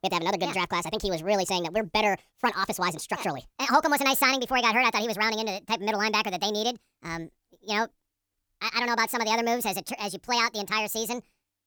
We have to have another good yeah. draft class. I think he was really saying that we're better front office wise and structurally. Yeah. And Holcomb was a nice signing before he got hurt. I thought he was rounding into the type of middle linebacker that they needed. Um, you know, I, I don't know about some of the other moves as it tr- as you play out the entire season.